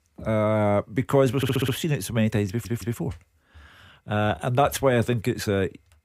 because we've seen it so many times before uh, and that's why i think it's uh,